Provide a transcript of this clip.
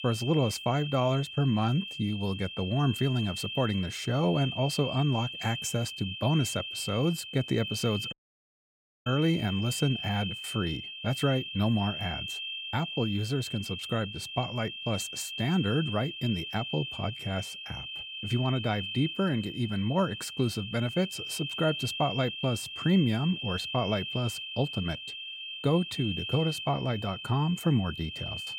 as little as $5 per month, you will get the warm feeling of supporting the show and also unlock access to bonus episodes. Get the episodes early and listen ad free. That's right, no more ads. Apple users can subscribe to Spotlight Plus Standard right in the Apple Podcasts app. If you want to dive deeper and get even more exclusive benefits, subscribe to Spotlight Plus Premium or Spotlight Plus Ultimate. Go to dakotaspotlight.com for more details. In